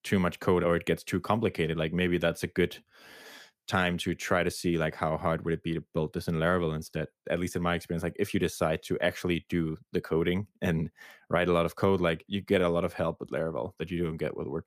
too much code or it gets too complicated like maybe that's a good time to try to see like how hard would it be to build this in laravel instead at least in my experience like if you decide to actually do the coding and write a lot of code like you get a lot of help with laravel that you don't get with